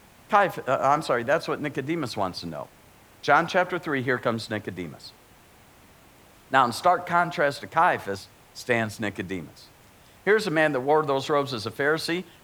caiaphas, uh, i'm sorry that's what nicodemus wants to know john chapter 3 here comes nicodemus now in stark contrast to caiaphas stands nicodemus here's a man that wore those robes as a pharisee